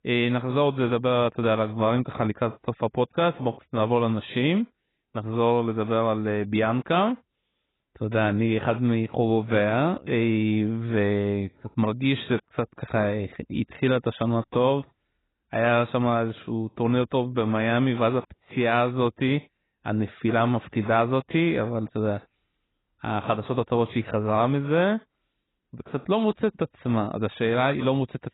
נחזור לדבר, אתה יודע, על הגברים ככה לקראת תוף הפודקאסט, בואו קצת נעבור לנשים. נחזור לדבר על ביאנקה, אתה יודע, אני אחד מחובוביה, ומרגיש שזה קצת ככה התחילה את השנה טוב. היה שם איזשהו טורניר טוב במיאמי ואז הפציעה הזאתי הנפילה המפקידה הזאתי אבל אתה יודע החדשות הטובות שהיא חזרה מזה. וקצת לא מוצאת את עצמה אז השאלה היא לא מוצאת את